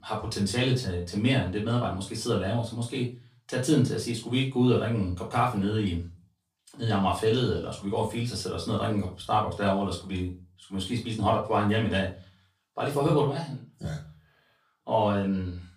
har potentiale til, til mere end det medarbejder der måske sidder og laver, så måske tage tiden til at sige, skulle vi ikke gå ud og drikke en kop kaffe nede i nede i Amagerfællet, eller skulle vi gå i og sætte os ned og drikke en Starbucks derovre, eller skulle vi, skulle vi måske spise en hotdog på vejen hjem i dag? Bare lige for at høre, hvor du er henne. Ja. Og øhm,